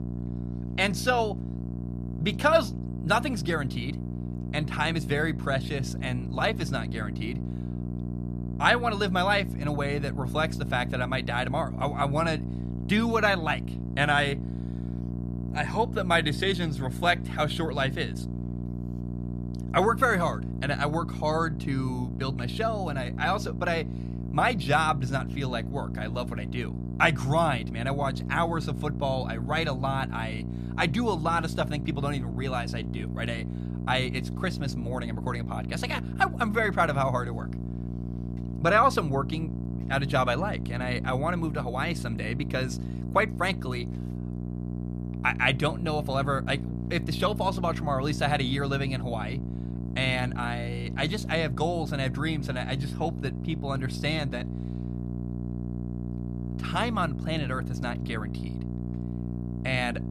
And so because nothing's guaranteed and time is very precious and life is not guaranteed, I want to live my life in a way that reflects the fact that I might die tomorrow. I, I want to do what I like. And I, I hope that my decisions reflect how short life is. I work very hard and I work hard to build my show. And I, I also, but I, my job does not feel like work. I love what I do. I grind, man. I watch hours of football. I write a lot. I, I do a lot of stuff I think people don't even realize I do, right? I, I, it's Christmas morning. I'm recording a podcast. Like, I, I, I'm very proud of how hard I work. But I also am working at a job I like and I, I want to move to Hawaii someday because, quite frankly, I, I don't know if I'll ever, like, if the show falls apart tomorrow, at least I had a year living in Hawaii. And I, I just – I have goals and I have dreams, and I just hope that people understand that time on planet Earth is not guaranteed. And